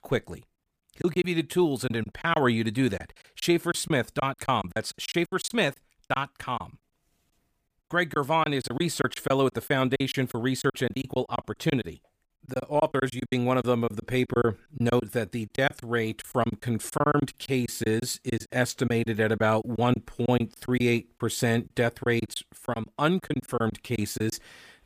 quickly. He'll give you the tools and empower you to do that. Schaeffersmith.com. That's Schaeffersmith.com. Greg Gervan is a research fellow at the Foundation for Research and Equal Opportunity. The authors, you being one of them of the paper, note that the death rate from confirmed cases is estimated at about 1.38%. Death rates from unconfirmed cases,